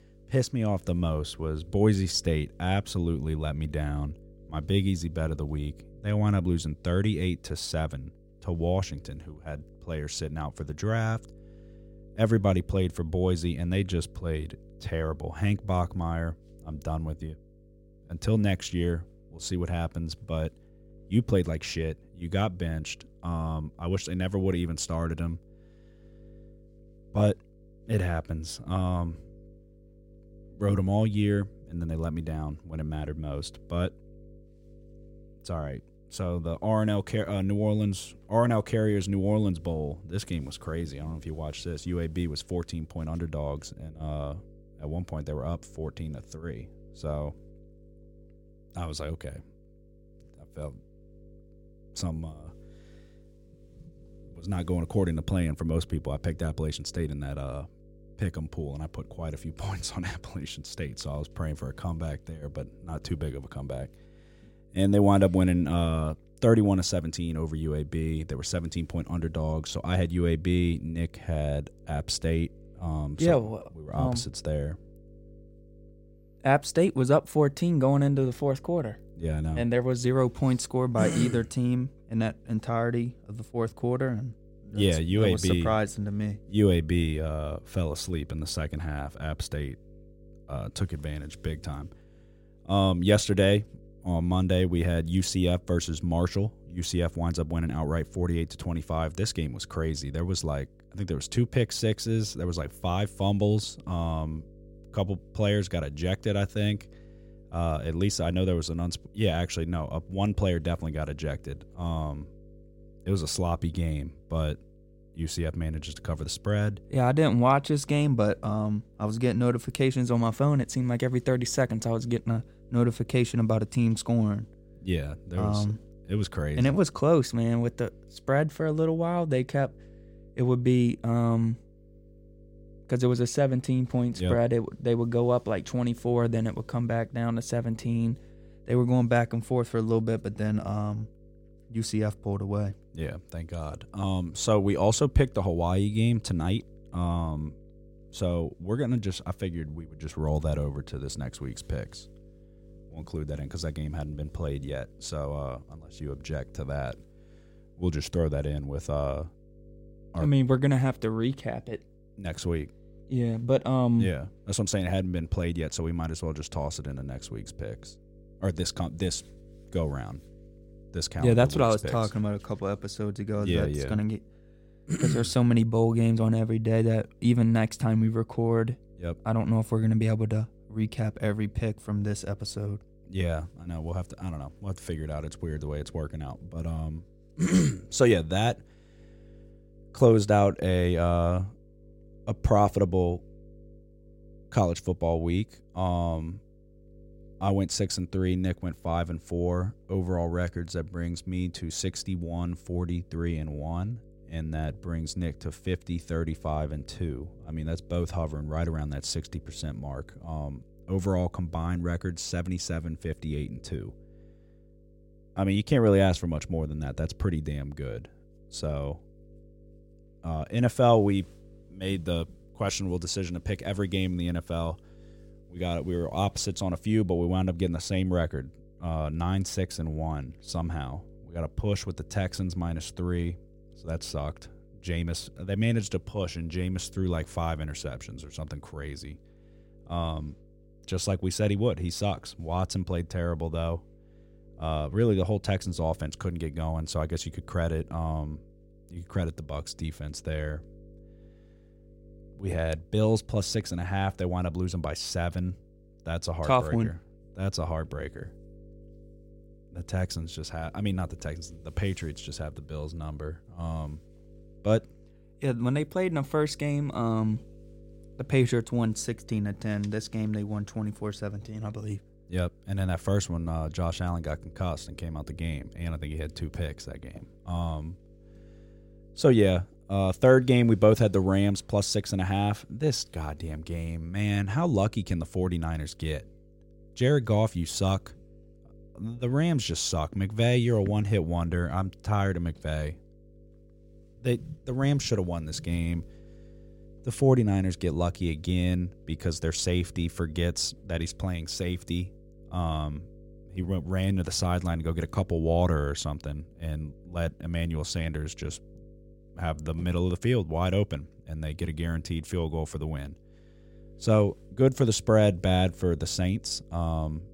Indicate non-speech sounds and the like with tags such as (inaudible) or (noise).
pissed me off the most was boise state absolutely let me down my big easy bet of the week they wound up losing 38 to 7 to washington who had players sitting out for the draft Everybody played for Boise, and they just played terrible. Hank Bachmeyer, I'm done with you. Until next year, we'll see what happens. But you played like shit. You got benched. Um, I wish they never would have even started him. But it happens. Um, wrote him all year, and then they let me down when it mattered most. But it's all right. So the RNL Car- uh, New Orleans R&L Carriers New Orleans Bowl this game was crazy. I don't know if you watched this. UAB was 14 point underdogs and uh, at one point they were up 14 to 3. So I was like, okay. I felt some uh, was not going according to plan for most people. I picked Appalachian State in that uh pick 'em pool and I put quite a few points on Appalachian State, so I was praying for a comeback there, but not too big of a comeback. And they wind up winning, uh, thirty-one to seventeen over UAB. They were seventeen-point underdogs, so I had UAB. Nick had App State. Um, so yeah, well, we were opposites um, there. App State was up fourteen going into the fourth quarter. Yeah, I know. And there was zero points scored by either team in that entirety of the fourth quarter. And that's, yeah, UAB that was surprising to me. UAB uh, fell asleep in the second half. App State uh, took advantage big time. Um, yesterday on monday we had ucf versus marshall ucf winds up winning outright 48 to 25 this game was crazy there was like i think there was two pick sixes there was like five fumbles a um, couple players got ejected i think uh, at least i know there was an unspo yeah actually no uh, one player definitely got ejected um, it was a sloppy game but ucf manages to cover the spread yeah i didn't watch this game but um i was getting notifications on my phone it seemed like every 30 seconds i was getting a notification about a team scoring yeah that was um, it was crazy and it was close man with the spread for a little while they kept it would be um because it was a 17 point spread yep. it, they would go up like 24 then it would come back down to 17 they were going back and forth for a little bit but then um UCF pulled away. Yeah, thank God. Um, so we also picked the Hawaii game tonight. Um, so we're gonna just—I figured we would just roll that over to this next week's picks. We'll include that in because that game hadn't been played yet. So uh, unless you object to that, we'll just throw that in with. uh our I mean, we're gonna have to recap it next week. Yeah, but um yeah, that's what I'm saying. It hadn't been played yet, so we might as well just toss it into next week's picks or this com- this go round. Yeah, that's what I was picks. talking about a couple episodes ago. Yeah, that's yeah. going to get because there's so many bowl games on every day that even next time we record, yep. I don't know if we're going to be able to recap every pick from this episode. Yeah, I know. We'll have to I don't know. We'll have to figure it out. It's weird the way it's working out. But um (clears throat) so yeah, that closed out a uh a profitable college football week. Um i went six and three nick went five and four overall records that brings me to 61 43 and one and that brings nick to 50 35 and two i mean that's both hovering right around that 60% mark um, overall combined records 77 58 and two i mean you can't really ask for much more than that that's pretty damn good so uh, nfl we made the questionable decision to pick every game in the nfl we got we were opposites on a few, but we wound up getting the same record, uh, nine six and one. Somehow we got a push with the Texans minus three, so that sucked. Jameis they managed to push and Jameis threw like five interceptions or something crazy, um, just like we said he would. He sucks. Watson played terrible though. Uh, really, the whole Texans offense couldn't get going, so I guess you could credit um, you could credit the Bucks defense there. We had Bills plus six and a half. They wind up losing by seven. That's a heartbreaker. That's a heartbreaker. The Texans just have, I mean, not the Texans, the Patriots just have the Bills' number. Um, but. Yeah, when they played in the first game, um, the Patriots won 16 to 10. This game, they won 24 17, I believe. Yep. And then that first one, uh, Josh Allen got concussed and came out the game. And I think he had two picks that game. Um, so, yeah uh third game we both had the rams plus six and a half this goddamn game man how lucky can the 49ers get jared goff you suck the rams just suck mcvay you're a one-hit wonder i'm tired of mcvay they, the rams should have won this game the 49ers get lucky again because their safety forgets that he's playing safety um he ran to the sideline to go get a couple of water or something and let emmanuel sanders just have the middle of the field wide open, and they get a guaranteed field goal for the win. So good for the spread, bad for the Saints. Um,